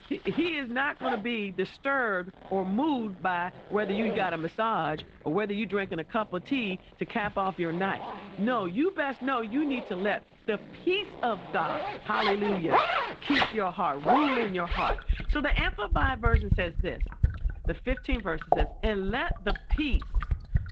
He is not going to be disturbed or moved by whether you got a massage or whether you are drinking a cup of tea to cap off your night. No, you best know you need to let the peace of God, hallelujah, keep your heart, rule in your heart. So the Amplified version says this: the 15th verse it says, "And let the peace,